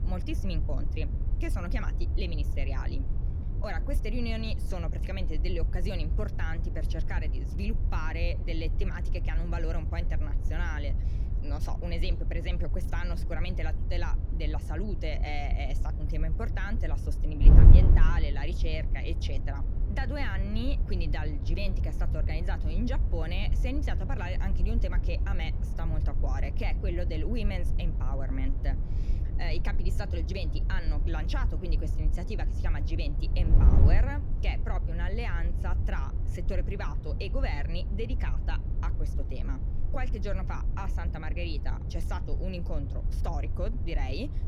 moltissimi incontri, che sono chiamati le ministeriali. Ora, queste riunioni sono praticamente delle occasioni importanti per cercare di sviluppare delle tematiche che hanno un valore un po' internazionale. Non so, un esempio, per esempio quest'anno sicuramente la tutela della salute è, è stato un tema importante, la sostenibilità ambientale, la ricerca, eccetera. Da due anni, quindi dal G20 che è stato organizzato in Giappone, si è iniziato a parlare anche di un tema che a me sta molto a cuore, che è quello del women's empowerment. Eh, I capi di Stato del G20 hanno lanciato quindi questa iniziativa che si chiama G20 Empower, che è proprio un'alleanza tra settore privato e governi dedicata a a questo tema. Qualche giorno fa a Santa Margherita c'è stato un incontro storico, direi,